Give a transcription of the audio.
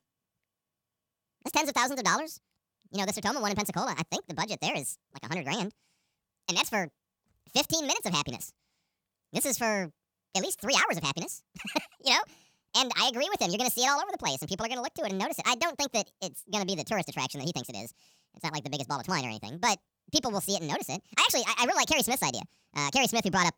That's tens of thousands of dollars. You know, the Sertoma one in Pensacola. I think the budget there is like a hundred grand. And that's for fifteen minutes of happiness. This is for at least three hours of happiness, you know, and I agree with him. You're going to see it all over the place, and people are going to look to it and notice it. I don't think that it's going to be the tourist attraction that he thinks it is. It's not like the biggest ball of twine or anything, but people will see it and notice it. I actually, I, I really like carrie Smith's idea, Kerry uh, Smith, who brought up